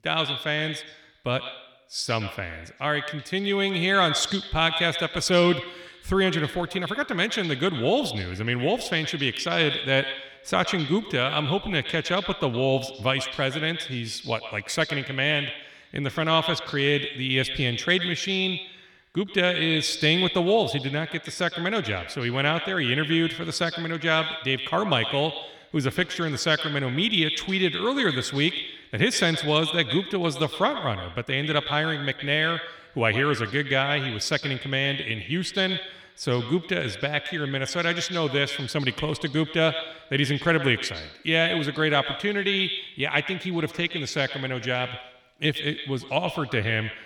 fans. But some fans. All right, continuing here on Scoop Podcast, episode 314. I forgot to mention the good Wolves news. I mean, Wolves fans should be excited that Sachin Gupta, I'm hoping to catch up with the Wolves vice president. He's what, like second in command in the front office, created the ESPN trade machine. Gupta is staying with the Wolves. He did not get the Sacramento job. So he went out there. He interviewed for the Sacramento job. Dave Carmichael, who's a fixture in the Sacramento media, tweeted earlier this week that his sense was that Gupta was the front runner, but they ended up hiring McNair, who I hear is a good guy. He was second in command in Houston. So Gupta is back here in Minnesota. I just know this from somebody close to Gupta that he's incredibly excited. Yeah, it was a great opportunity. Yeah, I think he would have taken the Sacramento job. If it was offered to him,